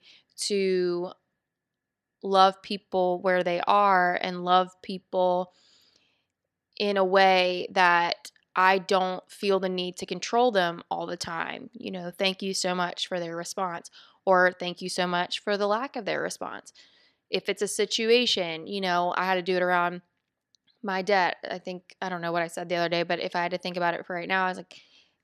to love people where they are and love people in a way that I don't feel the need to control them all the time. You know, thank you so much for their response, or thank you so much for the lack of their response. If it's a situation, you know, I had to do it around. My debt, I think, I don't know what I said the other day, but if I had to think about it for right now, I was like,